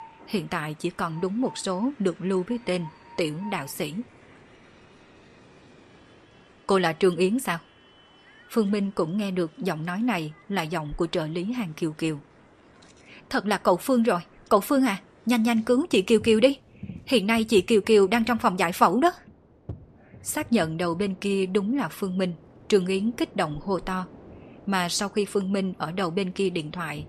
Hiện tại chỉ còn đúng một số được lưu với tên Tiểu Đạo Sĩ. Cô là Trương Yến sao? Phương Minh cũng nghe được giọng nói này là giọng của trợ lý Hàng Kiều Kiều. Thật là cậu Phương rồi, cậu Phương à, nhanh nhanh cứu chị kiều kiều đi hiện nay chị kiều kiều đang trong phòng giải phẫu đó xác nhận đầu bên kia đúng là phương minh trương yến kích động hô to mà sau khi phương minh ở đầu bên kia điện thoại